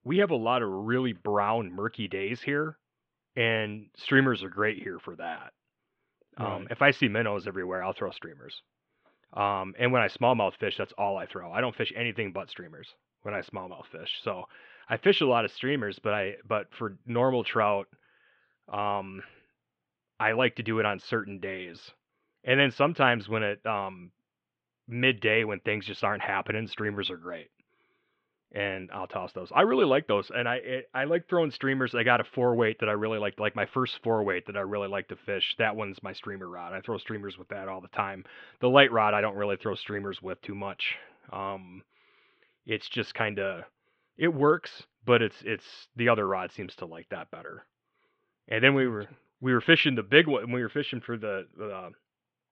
we have a lot of really brown murky days here and streamers are great here for that right. um, if i see minnows everywhere i'll throw streamers um, and when i smallmouth fish that's all i throw i don't fish anything but streamers when i smallmouth fish so i fish a lot of streamers but i but for normal trout um, i like to do it on certain days and then sometimes when it um, midday when things just aren't happening streamers are great and I'll toss those. I really like those, and I it, I like throwing streamers. I got a four weight that I really like. Like my first four weight that I really like to fish. That one's my streamer rod. I throw streamers with that all the time. The light rod I don't really throw streamers with too much. Um It's just kind of it works, but it's it's the other rod seems to like that better. And then we were we were fishing the big one. And we were fishing for the the, uh,